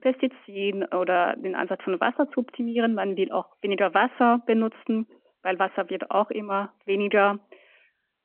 pestiziden oder den einsatz von wasser zu optimieren. man will auch weniger wasser benutzen. Weil Wasser wird auch immer weniger.